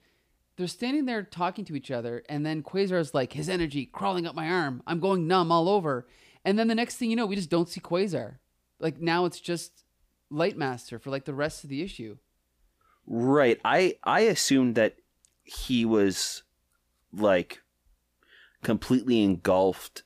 they're standing there talking to each other and then quasar is like his energy crawling up my arm i'm going numb all over and then the next thing you know we just don't see quasar like now it's just light master for like the rest of the issue right i i assumed that he was like completely engulfed